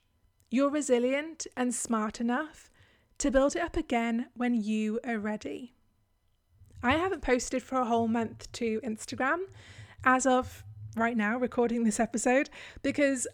you're resilient and smart enough to build it up again when you are ready. I haven't posted for a whole month to Instagram as of right now, recording this episode, because